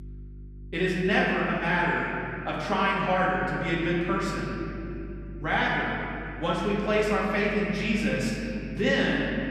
It is never a matter of trying harder to be a good person. Rather, once we place our faith in Jesus, then